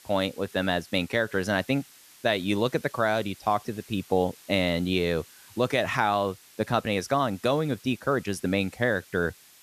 point with them as main characters. And I think that you look at the crowd, you talk to the people, and you look at how the company has gone. Going with Decourage as the main character